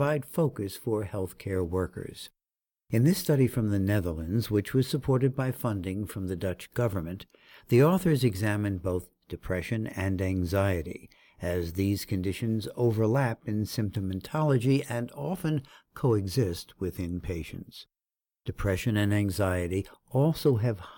focus for healthcare workers. In this study from the Netherlands, which was supported by funding from the Dutch government, the authors examined both depression and anxiety, as these conditions overlap in symptomatology and often coexist within patients. Depression and anxiety also have